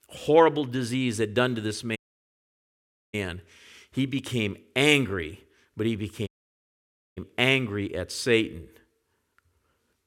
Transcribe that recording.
horrible disease had done to this man he became angry but he became angry at satan